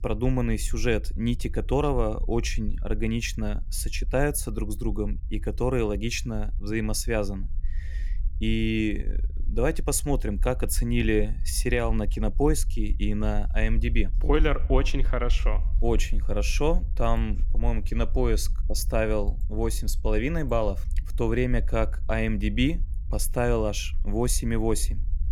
продуманный сюжет, нити которого очень органично сочетаются друг с другом и которые логично взаимосвязаны. И давайте посмотрим, как оценили сериал на кинопоиске и на AMDB. Спойлер очень хорошо. Очень хорошо. Там, по-моему, кинопоиск поставил 8,5 баллов, в то время как AMDB поставил аж 8,8.